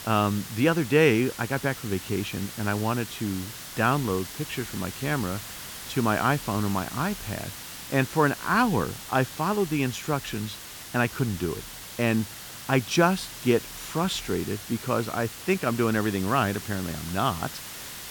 um, the other day i got back from vacation and i wanted to download pictures from my camera to my iphone or my ipad and for an hour i followed the instructions and i couldn't do it and i just get frustrated because i think i'm doing everything right apparently i'm not